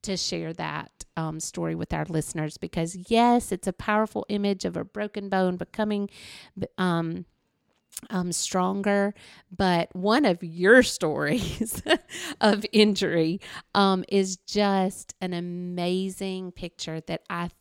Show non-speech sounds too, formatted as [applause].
To share that um, story with our listeners because, yes, it's a powerful image of a broken bone becoming um, um, stronger. But one of your stories [laughs] of injury um, is just an amazing picture that I